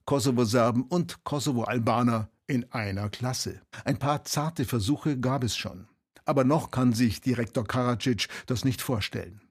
Kosovo-Serben und Kosovo-Albaner in einer Klasse. Ein paar zarte Versuche gab es schon. Aber noch kann sich Direktor Karadzic das nicht vorstellen.